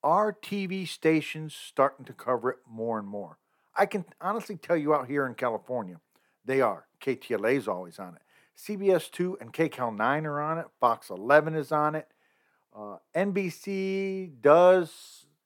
are TV stations starting to cover it more and more? I can honestly tell you, out here in California, they are. KTLA is always on it. CBS two and Kcal nine are on it. Fox eleven is on it. Uh, NBC does